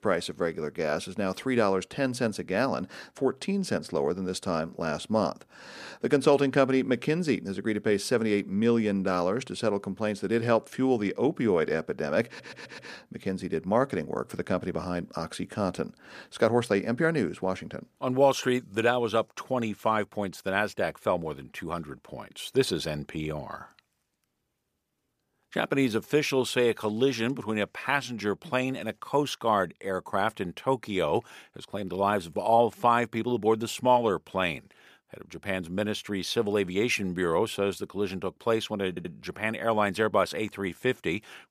price of regular gas is now $3.10 a gallon, 14 cents lower than this time last month. The consulting company McKinsey has agreed to pay $78 million to settle complaints that it helped fuel the opioid epidemic. McKinsey did marketing work for the company behind OxyContin. Scott Horsley, NPR News, Washington. On Wall Street, the Dow was up 25 points. The Nasdaq fell more than 200 points. This is NPR. Japanese officials say a collision between a passenger plane and a Coast Guard aircraft in Tokyo has claimed the lives of all five people aboard the smaller plane. Head of Japan's Ministry Civil Aviation Bureau says the collision took place when a Japan Airlines Airbus A350